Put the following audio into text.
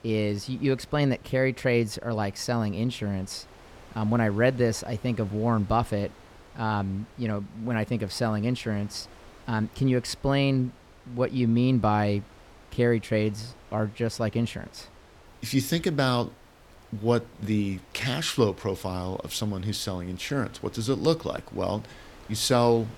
is you, you explained that carry trades are like selling insurance. Um, when I read this, I think of Warren Buffett, um, you know when I think of selling insurance. Um, can you explain what you mean by carry trades are just like insurance? If you think about what the cash flow profile of someone who's selling insurance, what does it look like? Well, you sell,